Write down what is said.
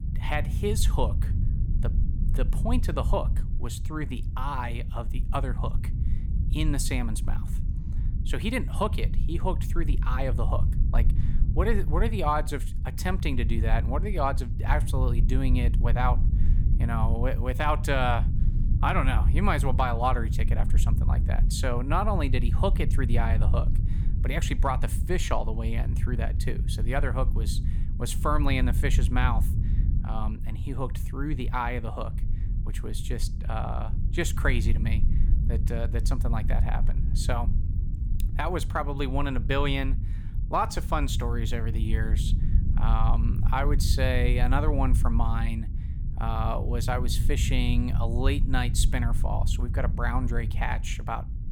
had his hook, the the point of the hook was through the eye of the other hook in the salmon's mouth. So he didn't hook it, he hooked through the eye of the hook. Like what is what are the odds of attempting to do that and what are the odds of absolutely doing it without you know, without uh, I don't know, you might as well buy a lottery ticket after something like that. So not only did he hook it through the eye of the hook, but he actually brought the fish all the way in through that too. So the other hook was was firmly in the fish's mouth, um, and he hooked through the eye of the hook, which was just uh, just crazy to me that uh, that something like that happened. So that was probably one in a billion. Lots of fun stories over the years. Um, I would say another one from mine. Uh, was I was fishing a late night spinner fall. So we've got a brown drake catch about